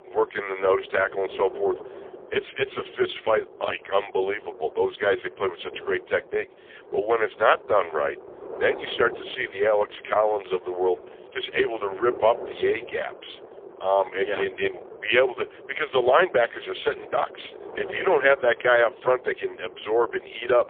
working the nose tackle and so forth. It's it's a fist fight, like unbelievable. Those guys, they play with such great technique. But when it's not done right, then you start to see the Alex Collins of the world just able to rip up the A gaps um, and, yeah. and, and be able to, because the linebackers are sitting ducks. If you don't have that guy up front that can absorb and eat up